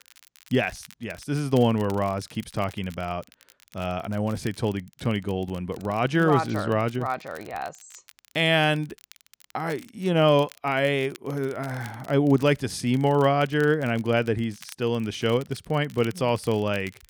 yes, yes, this is the one where Roz keeps talking about, uh, and I want to say Tony Tony Goldwin, but Roger, Roger was is Roger, Roger, yes. And I, you know, I uh, I would like to see more Roger, and I'm glad that he's still in the show at this point, but it's also like